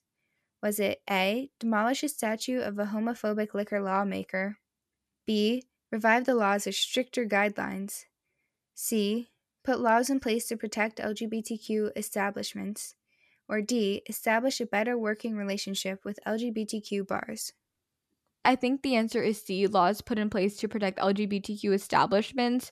was it A, demolish a statue of a homophobic liquor lawmaker? B, revive the laws with stricter guidelines? C, put laws in place to protect LGBTQ establishments? Or D, establish a better working relationship with LGBTQ bars? I think the answer is C, laws put in place to protect LGBTQ establishments,